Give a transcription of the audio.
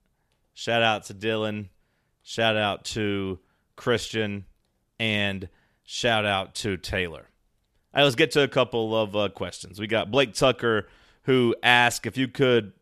Shout out to Dylan. Shout out to Christian. And shout out to Taylor. All right, let's get to a couple of uh, questions. We got Blake Tucker who asked if you could